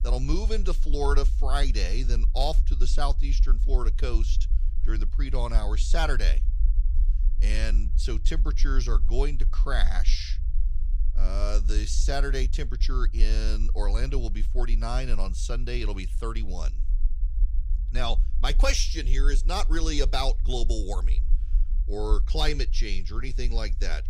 that'll move into Florida Friday, then off to the southeastern Florida coast during the pre dawn hour Saturday. And so temperatures are going to crash. Uh, the Saturday temperature in Orlando will be 49, and on Sunday it'll be 31. Now, my question here is not really about global warming or climate change or anything like that.